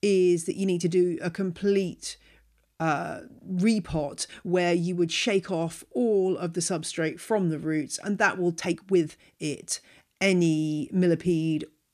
is that you need to do a complete uh repot where you would shake off all of the substrate from the roots and that will take with it any millipede,